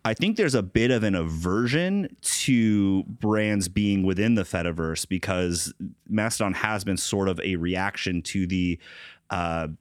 I think there's a bit of an aversion to brands being within the Fediverse because Mastodon has been sort of a reaction to the uh